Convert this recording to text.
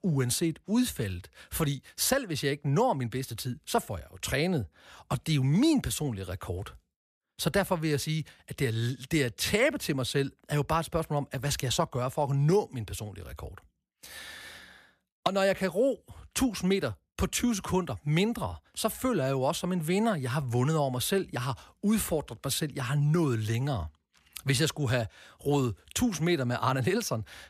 uanset udfaldet. Fordi selv hvis jeg ikke når min bedste tid, så får jeg jo trænet. Og det er jo min personlige rekord. Så derfor vil jeg sige, at det at tabe til mig selv, er jo bare et spørgsmål om, at hvad skal jeg så gøre for at nå min personlige rekord? Og når jeg kan ro 1000 meter på 20 sekunder mindre, så føler jeg jo også som en vinder. Jeg har vundet over mig selv, jeg har udfordret mig selv, jeg har nået længere. Hvis jeg skulle have råd 1000 meter med Arne Nielsen,